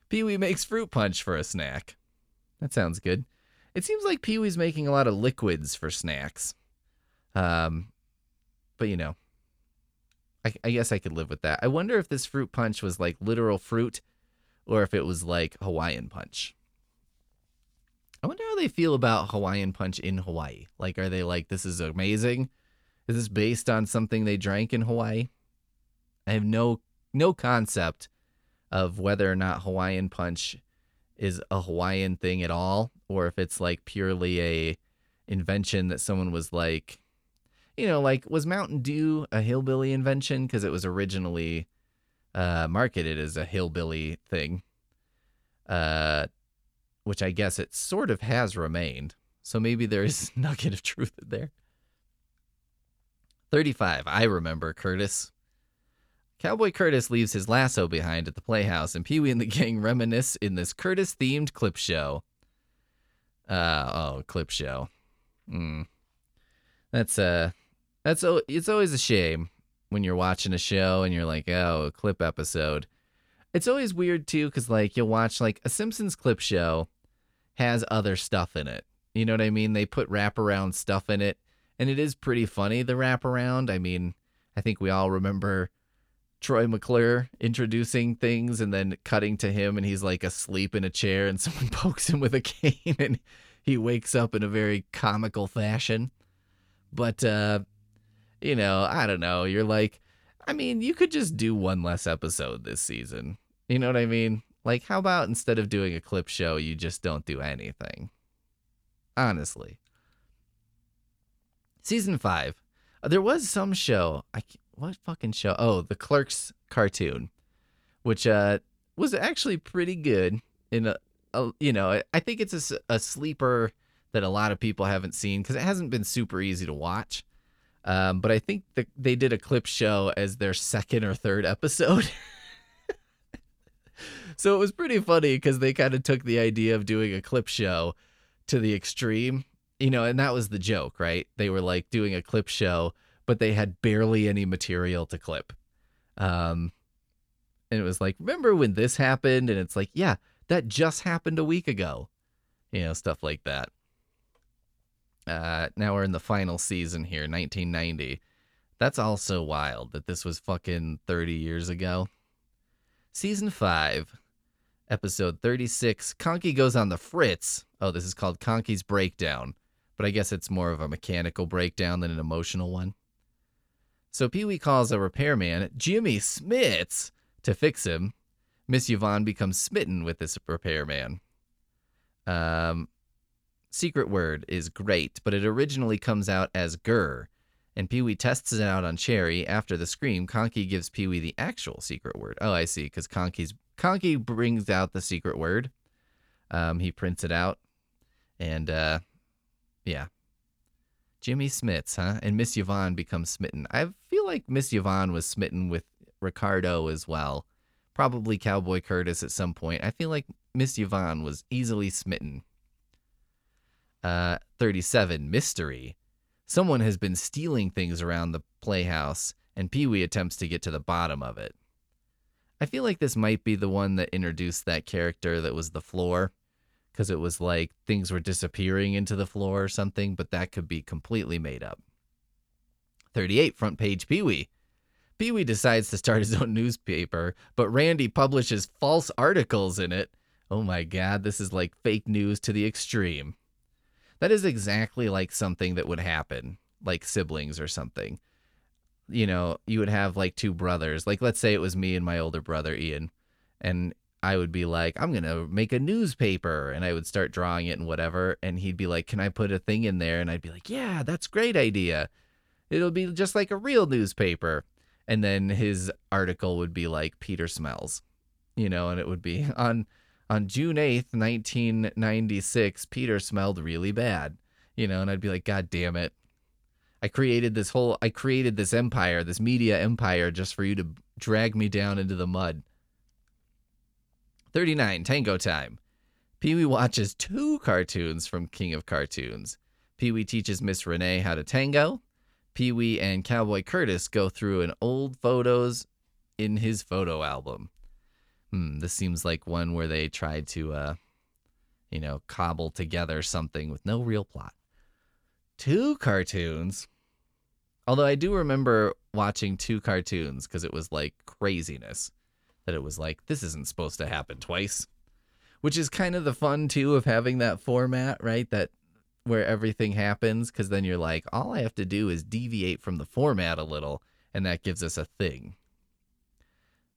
Pee Wee makes fruit punch for a snack. That sounds good. It seems like Pee Wee's making a lot of liquids for snacks. Um, But, you know, I-, I guess I could live with that. I wonder if this fruit punch was like literal fruit or if it was like hawaiian punch i wonder how they feel about hawaiian punch in hawaii like are they like this is amazing is this based on something they drank in hawaii i have no no concept of whether or not hawaiian punch is a hawaiian thing at all or if it's like purely a invention that someone was like you know like was mountain dew a hillbilly invention because it was originally uh marketed as a hillbilly thing. Uh which I guess it sort of has remained. So maybe there is nugget of truth in there. 35, I remember Curtis. Cowboy Curtis leaves his lasso behind at the playhouse and Pee Wee and the gang reminisce in this Curtis themed clip show. Uh oh clip show. Hmm That's uh that's o- it's always a shame. When you're watching a show and you're like, oh, a clip episode, it's always weird too, because like you'll watch like a Simpsons clip show has other stuff in it. You know what I mean? They put wraparound stuff in it and it is pretty funny, the wraparound. I mean, I think we all remember Troy McClure introducing things and then cutting to him and he's like asleep in a chair and someone pokes him with a cane and he wakes up in a very comical fashion. But, uh, you know I don't know you're like I mean you could just do one less episode this season. you know what I mean like how about instead of doing a clip show you just don't do anything honestly. Season 5 uh, there was some show I what fucking show oh the clerk's cartoon which uh, was actually pretty good in a, a you know I think it's a, a sleeper that a lot of people haven't seen because it hasn't been super easy to watch. Um, but i think the, they did a clip show as their second or third episode so it was pretty funny because they kind of took the idea of doing a clip show to the extreme you know and that was the joke right they were like doing a clip show but they had barely any material to clip um, and it was like remember when this happened and it's like yeah that just happened a week ago you know stuff like that uh, now we're in the final season here, 1990. That's all so wild that this was fucking 30 years ago. Season 5, episode 36, Conky goes on the fritz. Oh, this is called Conky's Breakdown, but I guess it's more of a mechanical breakdown than an emotional one. So Pee Wee calls a repairman, Jimmy Smits, to fix him. Miss Yvonne becomes smitten with this repairman. Um,. Secret word is great, but it originally comes out as "gur," and Pee-wee tests it out on Cherry. After the scream, Conky gives Pee-wee the actual secret word. Oh, I see, because Konki's Conky brings out the secret word. Um, he prints it out, and uh, yeah, Jimmy Smits, huh? And Miss Yvonne becomes smitten. I feel like Miss Yvonne was smitten with Ricardo as well, probably Cowboy Curtis at some point. I feel like Miss Yvonne was easily smitten uh 37 mystery someone has been stealing things around the playhouse and pee-wee attempts to get to the bottom of it i feel like this might be the one that introduced that character that was the floor because it was like things were disappearing into the floor or something but that could be completely made up 38 front page pee-wee pee-wee decides to start his own newspaper but randy publishes false articles in it oh my god this is like fake news to the extreme that is exactly like something that would happen like siblings or something. You know, you would have like two brothers. Like let's say it was me and my older brother Ian and I would be like I'm going to make a newspaper and I would start drawing it and whatever and he'd be like can I put a thing in there and I'd be like yeah that's great idea. It'll be just like a real newspaper and then his article would be like Peter smells. You know, and it would be on on june 8th 1996 peter smelled really bad you know and i'd be like god damn it i created this whole i created this empire this media empire just for you to drag me down into the mud 39 tango time pee-wee watches two cartoons from king of cartoons pee-wee teaches miss renee how to tango pee-wee and cowboy curtis go through an old photos in his photo album Hmm, this seems like one where they tried to, uh, you know, cobble together something with no real plot. Two cartoons. Although I do remember watching two cartoons because it was like craziness that it was like, this isn't supposed to happen twice. Which is kind of the fun, too, of having that format, right? That where everything happens because then you're like, all I have to do is deviate from the format a little, and that gives us a thing.